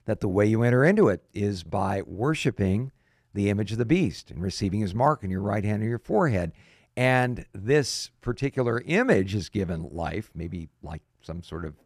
that the way you enter into it is by worshiping the image of the beast and receiving his mark in your right hand or your forehead. And this particular image is given life, maybe like some sort of